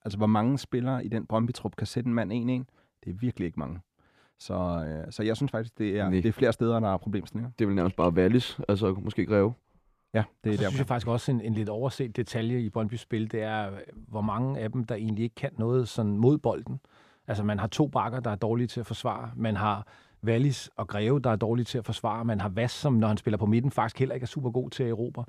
Altså hvor mange spillere i den Brøndby-trup kan sætte en mand en det er virkelig ikke mange. Så, øh, så jeg synes faktisk, det er, nee. det er flere steder, der er problemer. Det vil nærmest bare og altså måske greve. Ja, det er og så synes deromgang. jeg faktisk også en, en lidt overset detalje i Brøndby spil, det er hvor mange af dem, der egentlig ikke kan noget sådan mod bolden. Altså man har to bakker, der er dårlige til at forsvare. Man har Vallis og Greve, der er dårlige til at forsvare. Man har Vass, som, når han spiller på midten, faktisk heller ikke er super god til at erobre.